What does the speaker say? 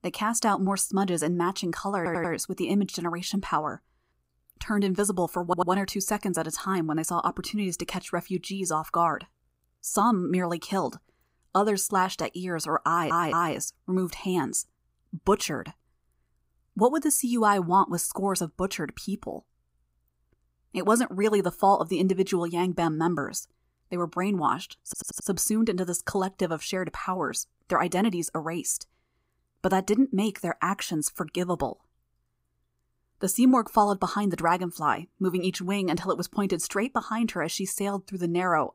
they cast out more smudges in matching colors with the image generation power, turned invisible for one or two seconds at a time when they saw opportunities to catch refugees off guard. some merely killed. others slashed at ears or eyes, removed hands. butchered. what would the cui want with scores of butchered people? it wasn't really the fault of the individual yangbam members. They were brainwashed, subsumed into this collective of shared powers, their identities erased. But that didn't make their actions forgivable. The Seamorg followed behind the dragonfly, moving each wing until it was pointed straight behind her as she sailed through the narrow,